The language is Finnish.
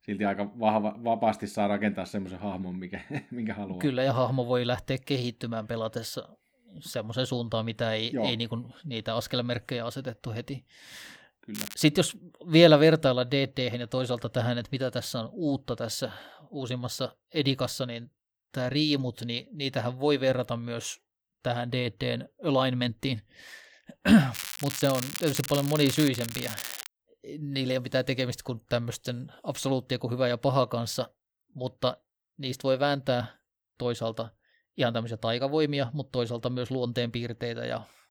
silti aika vahva, vapaasti saa rakentaa semmoisen hahmon, mikä, minkä haluaa. Kyllä, ja hahmo voi lähteä kehittymään pelatessa se suuntaan, mitä ei, ei, niin kuin, niitä askelmerkkejä asetettu heti. Kyllä. Sitten jos vielä vertailla dd ja toisaalta tähän, että mitä tässä on uutta tässä uusimmassa edikassa, niin tämä riimut, niin niitähän voi verrata myös tähän dt alignmenttiin mutta se on tietysti paljon monisyisempiä. Niillä ei ole mitään tekemistä kuin tämmöisten absoluuttia kuin hyvä ja paha kanssa, mutta niistä voi vääntää toisaalta ihan tämmöisiä taikavoimia, mutta toisaalta myös luonteenpiirteitä ja